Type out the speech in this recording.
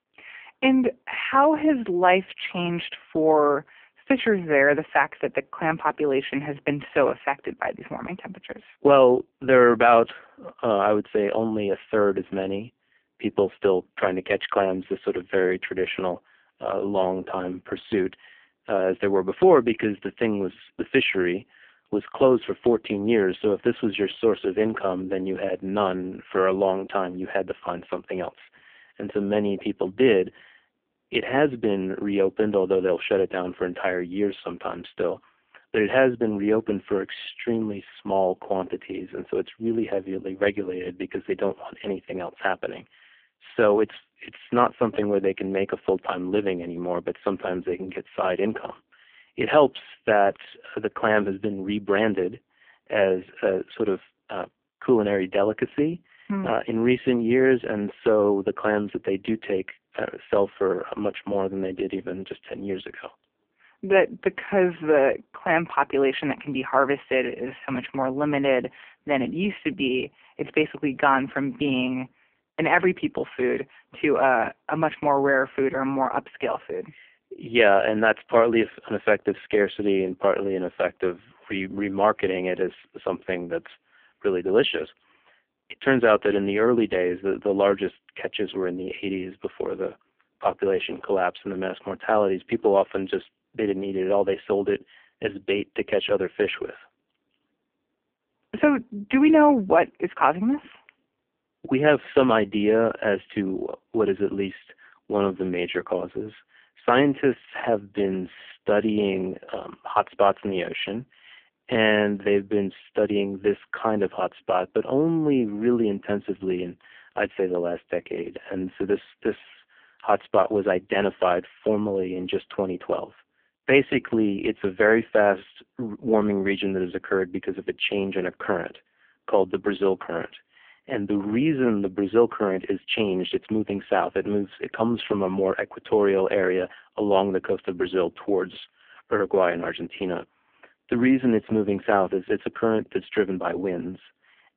and how has life changed for fishers there the fact that the clam population has been so affected by these warming temperatures. well there are about uh, i would say only a third as many people still trying to catch clams this sort of very traditional uh, long time pursuit uh, as there were before because the thing was the fishery was closed for 14 years so if this was your source of income then you had none for a long time you had to find something else and so many people did it has been reopened although they'll shut it down for entire years sometimes still but it has been reopened for extremely small quantities and so it's really heavily regulated because they don't want anything else happening so it's it's not something where they can make a full-time living anymore but sometimes they can get side income it helps that the clam has been rebranded as a sort of uh, culinary delicacy hmm. uh, in recent years and so the clams that they do take uh, sell for much more than they did even just 10 years ago that because the clam population that can be harvested is so much more limited than it used to be it's basically gone from being an every-people food to a, a much more rare food or a more upscale food yeah, and that's partly an effect of scarcity and partly an effect of re- remarketing it as something that's really delicious. it turns out that in the early days, the, the largest catches were in the 80s before the population collapsed and the mass mortalities. people often just, they didn't eat it at all, they sold it as bait to catch other fish with. so do we know what is causing this? we have some idea as to what is at least one of the major causes scientists have been studying um, hotspots in the ocean and they've been studying this kind of hotspot but only really intensively in i'd say the last decade and so this, this hotspot was identified formally in just 2012 basically it's a very fast r- warming region that has occurred because of a change in a current called the brazil current and the reason the brazil current is changed it's moving south it moves it comes from a more equatorial area along the coast of brazil towards uruguay and argentina the reason it's moving south is it's a current that's driven by winds